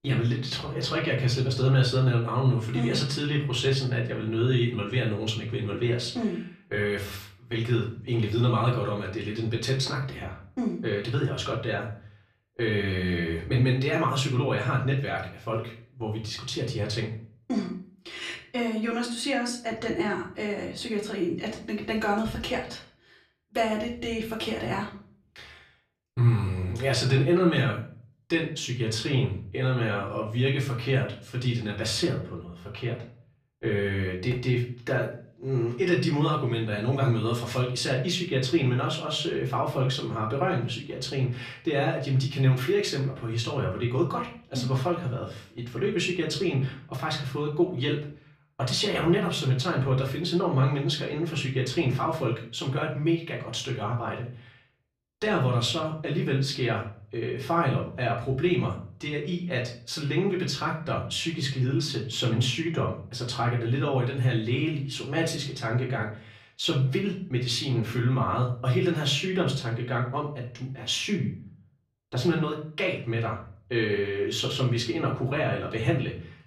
jeg tror ikke, jeg kan slippe afsted med at sidde og nævne navnene nu. Fordi mm-hmm. vi er så tidlige i processen, at jeg vil nøde i involvere nogen, som ikke vil involveres. Mm. Øh, hvilket egentlig vidner meget godt om, at det er lidt en betændt snak, det her. Mm. Øh, det ved jeg også godt, det er. Øh, men, men det er meget psykologi. Jeg har et netværk af folk, hvor vi diskuterer de her ting. Mm. Øh, Jonas, du siger også, at den er øh, psykiatrien, at den, den gør noget forkert. Hvad er det, det forkerte er? Mm. altså, den ender med at. Den psykiatrien ender med at virke forkert, fordi den er baseret på noget forkert. Øh, det det der, Et af de modargumenter, jeg nogle gange møder fra folk, især i psykiatrien, men også, også fagfolk, som har berøring med psykiatrien, det er, at jamen, de kan nævne flere eksempler på historier, hvor det er gået godt. Altså hvor folk har været i et forløb i psykiatrien og faktisk har fået god hjælp. Og det ser jeg jo netop som et tegn på, at der findes enormt mange mennesker inden for psykiatrien, fagfolk, som gør et mega godt stykke arbejde. Der, hvor der så alligevel sker fejl og er problemer, det er i, at så længe vi betragter psykisk lidelse som en sygdom, altså trækker det lidt over i den her lægelige, somatiske tankegang, så vil medicinen fylde meget. Og hele den her sygdomstankegang om, at du er syg, der er simpelthen noget galt med dig, øh, som vi skal ind og kurere eller behandle.